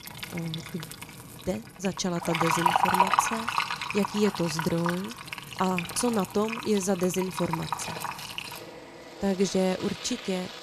kde začala ta dezinformace, jaký je to zdroj. A co na tom je za dezinformaci? Takže určitě